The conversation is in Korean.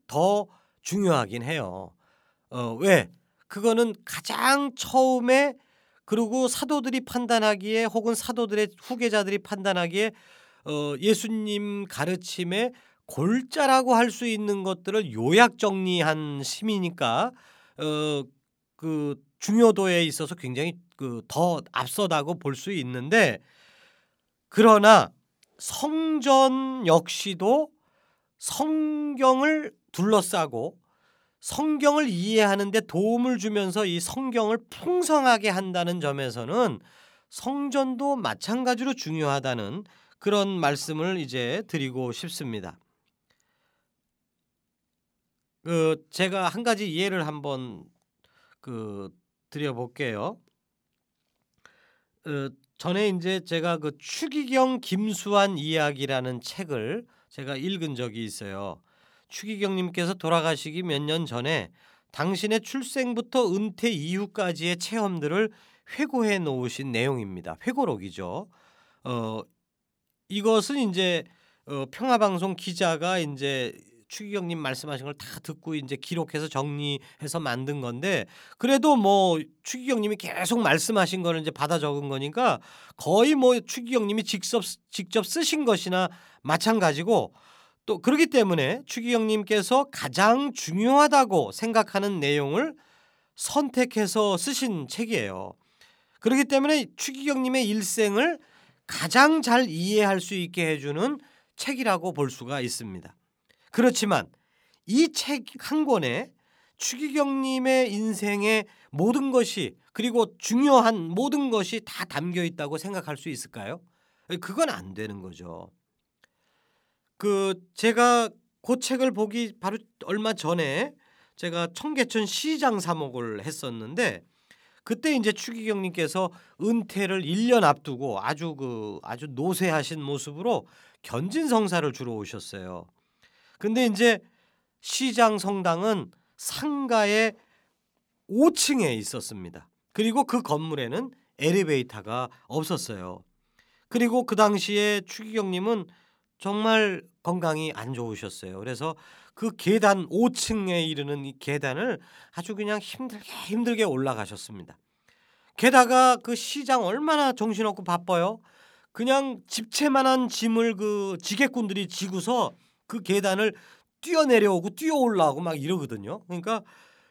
더 중요하긴 해요. 어, 왜? 그거는 가장 처음에 그리고 사도들이 판단하기에 혹은 사도들의 후계자들이 판단하기에 어 예수님 가르침의 골자라고 할수 있는 것들을 요약 정리한 심이니까 어그 중요도에 있어서 굉장히 그더 앞서다고 볼수 있는데 그러나 성전 역시도 성경을 둘러싸고 성경을 이해하는데 도움을 주면서 이 성경을 풍성하게 한다는 점에서는 성전도 마찬가지로 중요하다는 그런 말씀을 이제 드리고 싶습니다. 그 제가 한 가지 이해를 한번 그 드려볼게요. 그 전에 이제 제가 그 추기경 김수환 이야기라는 책을 제가 읽은 적이 있어요. 추기경님께서 돌아가시기 몇년 전에 당신의 출생부터 은퇴 이후까지의 체험들을 회고해 놓으신 내용입니다. 회고록이죠. 어, 이것은 이제 어, 평화방송 기자가 이제 추기경님 말씀하신 걸다 듣고 이제 기록해서 정리해서 만든 건데 그래도 뭐 추기경님이 계속 말씀하신 걸 이제 받아 적은 거니까 거의 뭐 추기경님이 직접 직접 쓰신 것이나 마찬가지고. 또, 그러기 때문에, 추기경님께서 가장 중요하다고 생각하는 내용을 선택해서 쓰신 책이에요. 그러기 때문에, 추기경님의 일생을 가장 잘 이해할 수 있게 해주는 책이라고 볼 수가 있습니다. 그렇지만, 이책한 권에 추기경님의 인생에 모든 것이, 그리고 중요한 모든 것이 다 담겨 있다고 생각할 수 있을까요? 그건 안 되는 거죠. 그 제가 고책을 그 보기 바로 얼마 전에 제가 청계천 시장 사목을 했었는데 그때 이제 추기경님께서 은퇴를 일년 앞두고 아주 그 아주 노쇠하신 모습으로 견진성사를 주러 오셨어요. 근데 이제 시장성당은 상가의 5 층에 있었습니다. 그리고 그 건물에는 엘리베이터가 없었어요. 그리고 그 당시에 추기경님은 정말 건강이 안 좋으셨어요. 그래서 그 계단 5층에 이르는 이 계단을 아주 그냥 힘들게 힘들게 올라가셨습니다. 게다가 그 시장 얼마나 정신없고 바빠요. 그냥 집채만한 짐을 그 지게꾼들이 지고서그 계단을 뛰어내려오고 뛰어올라오고 막 이러거든요. 그러니까